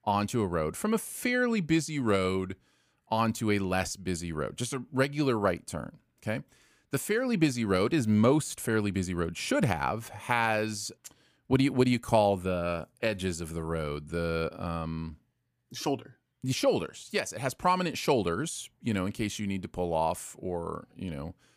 onto a road from a fairly busy road onto a less busy road, just a regular right turn. Okay. The fairly busy road is most fairly busy roads should have has what do you what do you call the edges of the road the um, shoulder the shoulders yes, it has prominent shoulders you know in case you need to pull off or you know